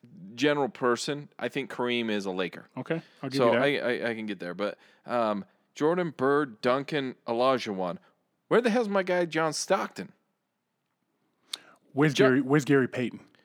general person, I think Kareem is a Laker. Okay, I'll give so you that. I, I I can get there. But um, Jordan, Bird, Duncan, Alajouan. Where the hell's my guy John Stockton? Where's John. Gary? Where's Gary Payton?